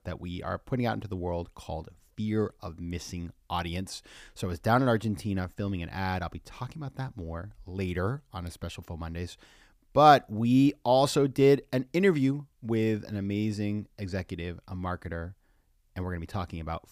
that we are putting out into the world called fear of missing audience. So I was down in Argentina filming an ad. I'll be talking about that more later on a special full Mondays. But we also did an interview with an amazing executive, a marketer Y vamos a hablar sobre